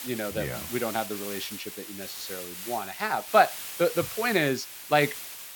you know, that yeah. we don't have the relationship that you necessarily want to have. But the, the point is, like